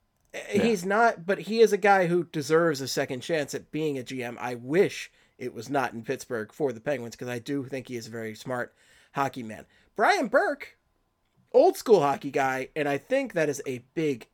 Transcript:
Yeah. He's not, but he is a guy who deserves a second chance at being a GM. I wish it was not in Pittsburgh for the Penguins, because I do think he is a very smart hockey man. Brian Burke, old school hockey guy, and I think that is a big